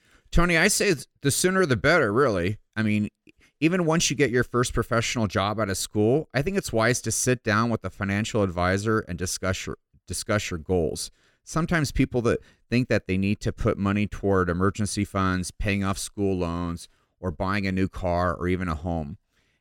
Tony I say the sooner the better really I mean even once you get your first professional job out of school I think it's wise to sit down with a financial advisor and discuss your discuss your goals sometimes people that think that they need to put money toward emergency funds paying off school loans or buying a new car or even a home